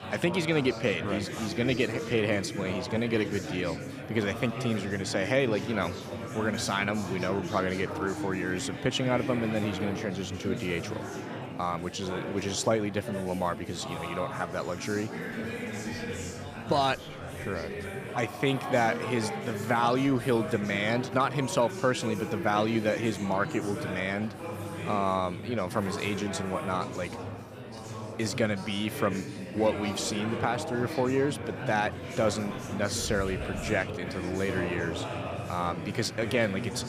I think he's going to get paid. Right. He's, he's going to get paid handsomely. He's going to get a good deal because I think teams are going to say, "Hey, like you know, we're going to sign him. We know we're probably going to get three or four years of pitching out of him, and then he's going to transition to a DH role, um, which is a which is slightly different than Lamar because you know you don't have that luxury." But correct, I think that his the value he'll demand, not himself personally, but the value that his market will demand. Um, you know, from his agents and whatnot, like is gonna be from what we've seen the past three or four years, but that doesn't necessarily project into the later years. Um, because again, like it's